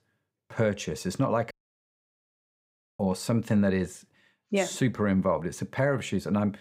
purchase. It's not like or something that is yeah. super involved. It's a pair of shoes, and I'm,